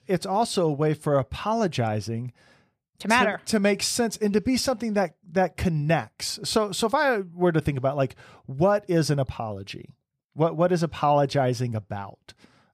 it's also a way for apologizing to matter to, to make sense and to be something that that connects so so if I were to think about like what is an apology what what is apologizing about?